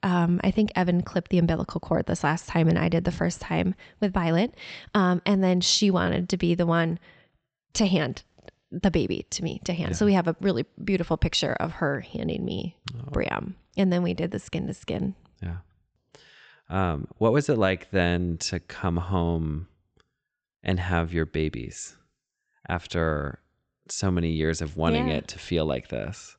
um I think Evan clipped the umbilical cord this last time and I did the first time with Violet. Um and then she wanted to be the one to hand the baby to me to hand. Yeah. So we have a really beautiful picture of her handing me oh. Bram. And then we did the skin to skin. Yeah. Um, what was it like then to come home and have your babies after so many years of wanting yeah. it to feel like this?